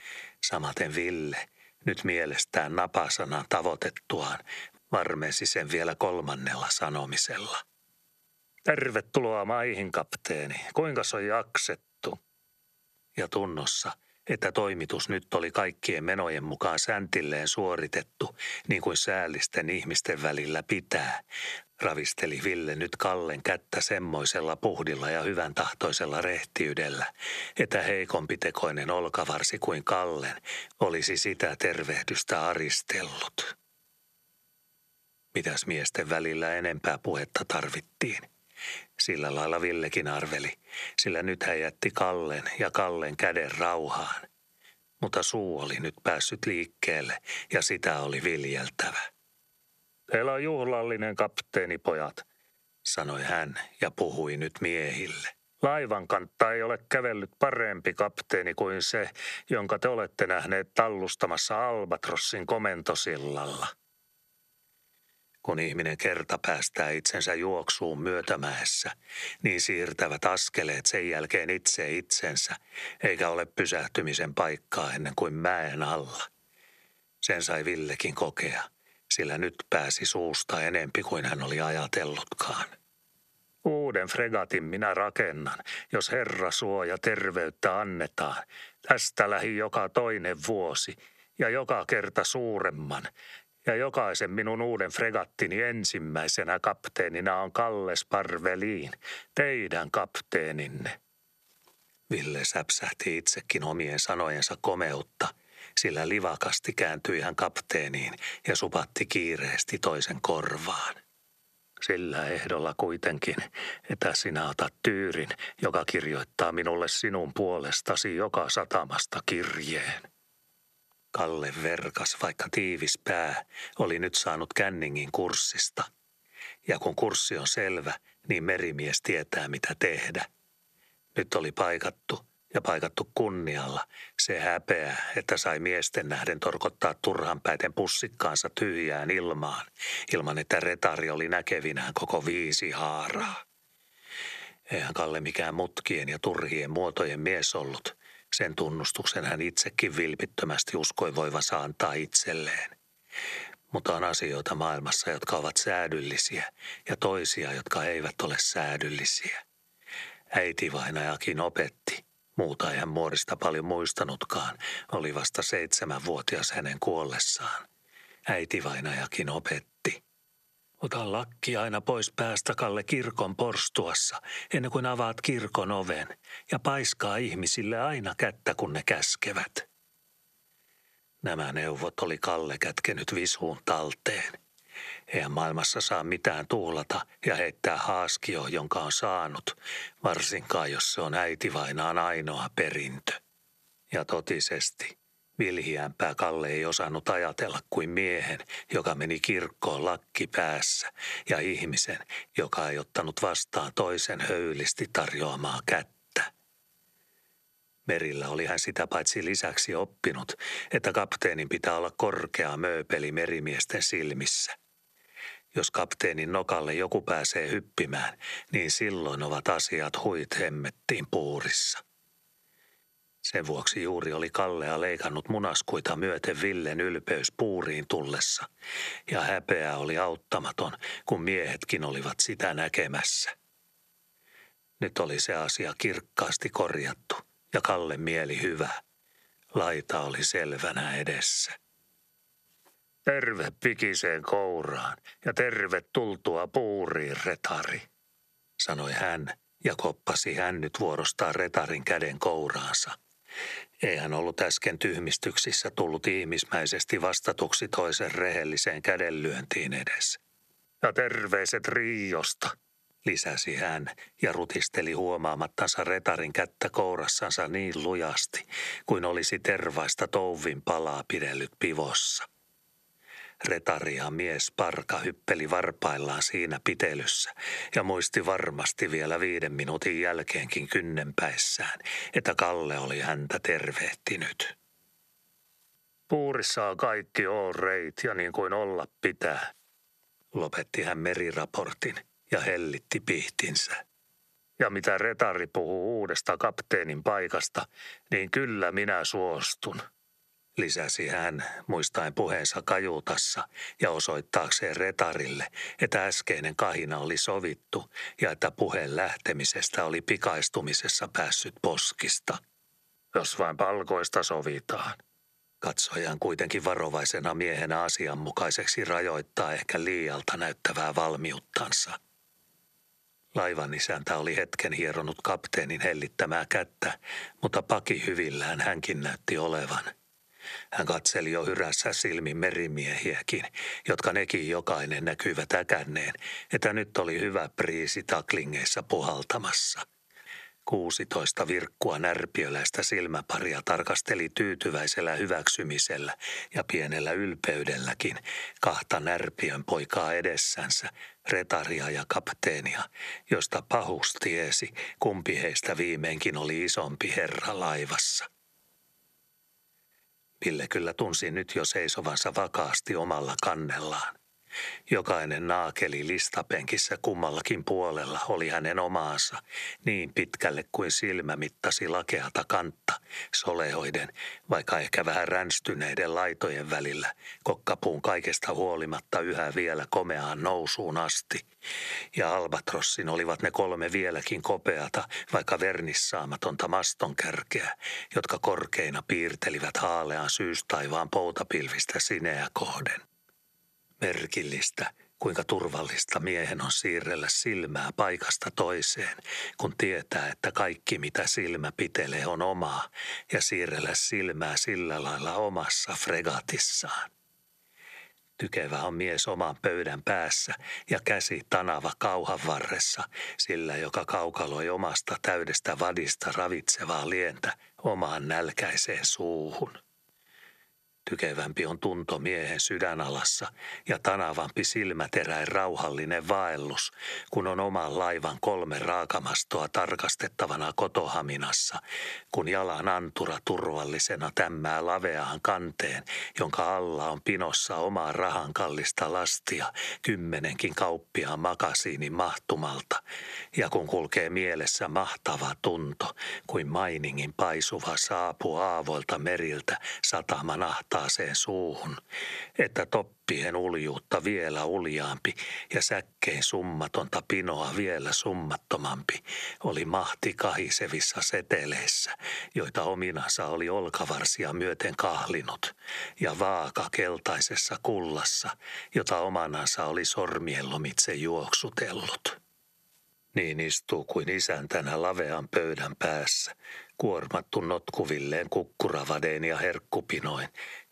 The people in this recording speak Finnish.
Samaten Ville, nyt mielestään napasana tavoitettuaan, varmesi sen vielä kolmannella sanomisella. Tervetuloa maihin, kapteeni. Kuinka se on jaksettu? Ja tunnossa että toimitus nyt oli kaikkien menojen mukaan säntilleen suoritettu, niin kuin säällisten ihmisten välillä pitää, ravisteli Ville nyt Kallen kättä semmoisella puhdilla ja hyvän tahtoisella rehtiydellä, että heikompi tekoinen olkavarsi kuin Kallen olisi sitä tervehdystä aristellut. Mitäs miesten välillä enempää puhetta tarvittiin? Sillä lailla Villekin arveli, sillä nyt hän jätti Kallen ja Kallen käden rauhaan. Mutta suu oli nyt päässyt liikkeelle ja sitä oli viljeltävä. Elä juhlallinen kapteeni, pojat, sanoi hän ja puhui nyt miehille. Laivan kantta ei ole kävellyt parempi kapteeni kuin se, jonka te olette nähneet tallustamassa Albatrossin komentosillalla. Kun ihminen kerta päästää itsensä juoksuun myötämäessä, niin siirtävät askeleet sen jälkeen itse itsensä, eikä ole pysähtymisen paikkaa ennen kuin mäen alla. Sen sai Villekin kokea, sillä nyt pääsi suusta enempi kuin hän oli ajatellutkaan. Uuden fregatin minä rakennan, jos Herra suoja terveyttä annetaan. Tästä lähi joka toinen vuosi ja joka kerta suuremman, ja jokaisen minun uuden fregattini ensimmäisenä kapteenina on Kalle parveliin, teidän kapteeninne. Ville säpsähti itsekin omien sanojensa komeutta, sillä livakasti kääntyi hän kapteeniin ja supatti kiireesti toisen korvaan. Sillä ehdolla kuitenkin, että sinä otat tyyrin, joka kirjoittaa minulle sinun puolestasi joka satamasta kirjeen. Kalle verkas, vaikka tiivis pää, oli nyt saanut känningin kurssista. Ja kun kurssi on selvä, niin merimies tietää, mitä tehdä. Nyt oli paikattu, ja paikattu kunnialla. Se häpeä, että sai miesten nähden torkottaa turhan päiten pussikkaansa tyhjään ilmaan, ilman että retari oli näkevinään koko viisi haaraa. Eihän Kalle mikään mutkien ja turhien muotojen mies ollut. Sen tunnustuksen hän itsekin vilpittömästi uskoi voiva saantaa itselleen. Mutta on asioita maailmassa, jotka ovat säädyllisiä, ja toisia, jotka eivät ole säädyllisiä. Äiti Vainajakin opetti, muuta ei hän muorista paljon muistanutkaan, oli vasta seitsemänvuotias hänen kuollessaan. Äiti Vainajakin opetti, ota lakki aina pois päästakalle kirkon porstuassa, ennen kuin avaat kirkon oven, ja paiskaa ihmisille aina kättä, kun ne käskevät. Nämä neuvot oli Kalle kätkenyt visuun talteen. Eihän maailmassa saa mitään tuhlata ja heittää haaskio, jonka on saanut, varsinkaan jos se on äiti vainaan ainoa perintö. Ja totisesti, vilhiämpää Kalle ei osannut ajatella kuin miehen, joka meni kirkkoon lakki päässä, ja ihmisen, joka ei ottanut vastaan toisen höylisti tarjoamaa kättä. Merillä oli hän sitä paitsi lisäksi oppinut, että kapteenin pitää olla korkea mööpeli merimiesten silmissä. Jos kapteenin nokalle joku pääsee hyppimään, niin silloin ovat asiat huit hemmettiin puurissa. Sen vuoksi juuri oli Kallea leikannut munaskuita myöten Villen ylpeys puuriin tullessa, ja häpeä oli auttamaton, kun miehetkin olivat sitä näkemässä. Nyt oli se asia kirkkaasti korjattu ja Kalle mieli hyvä. Laita oli selvänä edessä. Terve pikiseen kouraan ja terve tultua puuriin, retari, sanoi hän ja koppasi hän nyt vuorostaa retarin käden kouraansa. Eihän ollut äsken tyhmistyksissä tullut ihmismäisesti vastatuksi toisen rehelliseen kädenlyöntiin edes. Ja terveiset riiosta, lisäsi hän ja rutisteli huomaamattansa retarin kättä kourassansa niin lujasti, kuin olisi tervaista touvin palaa pidellyt pivossa. Retaria mies parka hyppeli varpaillaan siinä pitelyssä, ja muisti varmasti vielä viiden minuutin jälkeenkin kynnenpäissään, että Kalle oli häntä tervehtinyt. Puurissa on kaikki ooreit ja niin kuin olla pitää, lopetti hän meriraportin ja hellitti pihtinsä. Ja mitä retari puhuu uudesta kapteenin paikasta, niin kyllä minä suostun. Lisäsi hän, muistaen puheensa kajutassa ja osoittaakseen retarille, että äskeinen kahina oli sovittu ja että puheen lähtemisestä oli pikaistumisessa päässyt poskista. Jos vain palkoista sovitaan. Katsojan kuitenkin varovaisena miehenä asianmukaiseksi rajoittaa ehkä liialta näyttävää valmiuttansa. Taivan isäntä oli hetken hieronut kapteenin hellittämää kättä, mutta paki hyvillään hänkin näytti olevan. Hän katseli jo hyrässä silmin merimiehiäkin, jotka neki jokainen näkyvä äkänneen, että nyt oli hyvä priisi taklingeissa puhaltamassa. Kuusitoista virkkua närpiöläistä silmäparia tarkasteli tyytyväisellä hyväksymisellä ja pienellä ylpeydelläkin kahta närpiön poikaa edessänsä, retaria ja kapteenia, josta pahus tiesi, kumpi heistä viimeinkin oli isompi herra laivassa. Ville kyllä tunsi nyt jo seisovansa vakaasti omalla kannellaan. Jokainen naakeli listapenkissä kummallakin puolella oli hänen omaansa, niin pitkälle kuin silmä mittasi lakeata kantta, solehoiden, vaikka ehkä vähän ränstyneiden laitojen välillä, kokkapuun kaikesta huolimatta yhä vielä komeaan nousuun asti. Ja albatrossin olivat ne kolme vieläkin kopeata, vaikka vernissaamatonta maston kärkeä, jotka korkeina piirtelivät haalean syystaivaan poutapilvistä sineä kohden. Merkillistä, kuinka turvallista miehen on siirrellä silmää paikasta toiseen, kun tietää, että kaikki mitä silmä pitelee on omaa, ja siirrellä silmää sillä lailla omassa fregatissaan. Tykevä on mies oman pöydän päässä ja käsi tanava kauhan varressa, sillä joka kaukaloi omasta täydestä vadista ravitsevaa lientä omaan nälkäiseen suuhun. Tykevämpi on tunto miehen sydänalassa ja tanavampi silmäteräin rauhallinen vaellus, kun on oman laivan kolme raakamastoa tarkastettavana kotohaminassa, kun jalan antura turvallisena tämmää laveaan kanteen, jonka alla on pinossa omaa rahan kallista lastia kymmenenkin kauppiaan makasiinin mahtumalta. Ja kun kulkee mielessä mahtava tunto, kuin mainingin paisuva saapu aavoilta meriltä satama ahtaaseen suuhun, että toppi kuppien uljuutta vielä uljaampi ja säkkeen summatonta pinoa vielä summattomampi oli mahti kahisevissa seteleissä, joita ominansa oli olkavarsia myöten kahlinut, ja vaaka keltaisessa kullassa, jota omanansa oli sormien lomitse juoksutellut. Niin istuu kuin isän tänä lavean pöydän päässä, kuormattu notkuvilleen kukkuravadeen ja herkkupinoin,